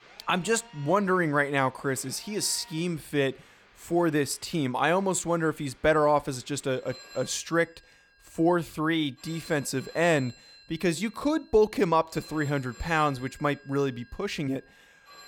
I'm just wondering right now, Chris, is he a scheme fit for this team? I almost wonder if he's better off as just a, a, a strict four-three defensive end because you could bulk him up to 300 pounds, which might really be pushing it.